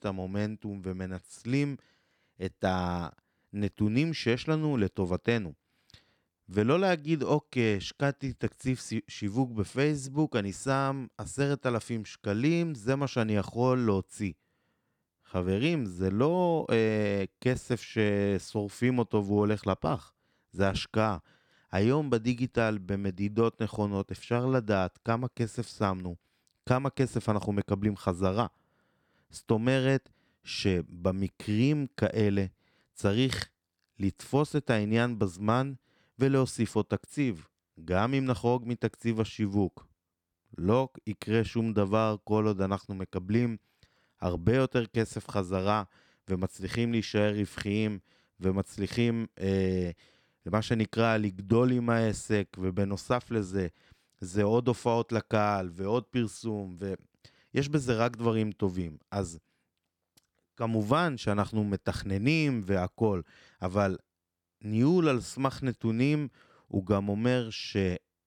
המומנטום ומנצלים את הנתונים שיש לנו לטובתנו. ולא להגיד, אוקיי, השקעתי תקציב שיווק בפייסבוק, אני שם אלפים שקלים, זה מה שאני יכול להוציא. חברים, זה לא אה, כסף ששורפים אותו והוא הולך לפח, זה השקעה. היום בדיגיטל, במדידות נכונות, אפשר לדעת כמה כסף שמנו. כמה כסף אנחנו מקבלים חזרה. זאת אומרת שבמקרים כאלה צריך לתפוס את העניין בזמן ולהוסיף עוד תקציב, גם אם נחרוג מתקציב השיווק. לא יקרה שום דבר כל עוד אנחנו מקבלים הרבה יותר כסף חזרה ומצליחים להישאר רווחיים ומצליחים, אה, למה שנקרא, לגדול עם העסק ובנוסף לזה זה עוד הופעות לקהל ועוד פרסום ויש בזה רק דברים טובים. אז כמובן שאנחנו מתכננים והכול, אבל ניהול על סמך נתונים הוא גם אומר